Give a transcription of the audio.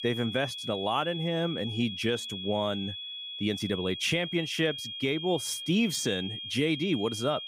They've invested a lot in him, and he just won. The NCAA Championships. Gable Stevenson, JD. What is up?